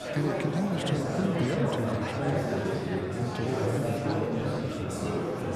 and it continues to improve the other two things we've talked about your mental and physical health.